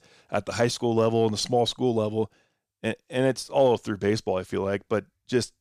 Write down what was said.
at the high school level and the small school level and, and it's all through baseball I feel like but just